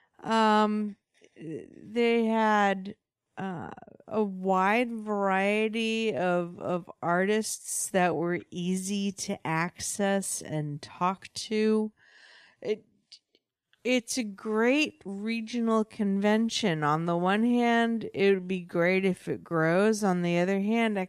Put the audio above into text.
Um, they had, uh, a wide variety of, of artists that were easy to access and talk to it 's a great regional convention on the one hand, it would be great if it grows on the other hand. I